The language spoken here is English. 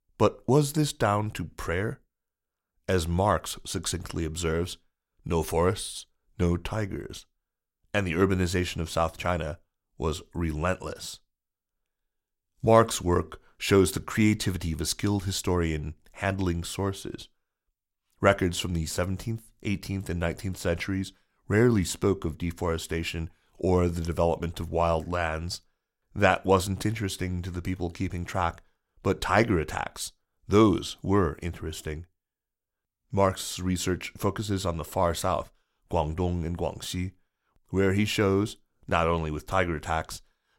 But was this down to prayer, as Marx succinctly observes? No forests, no tigers, and the urbanization of South China was relentless. Mark's work shows the creativity of a skilled historian handling sources. Records from the 17th, 18th, and 19th centuries rarely spoke of deforestation or the development of wild lands. That wasn't interesting to the people keeping track, but tiger attacks, those were interesting. Marx's research focuses on the far south, Guangdong and Guangxi, where he shows, not only with tiger attacks,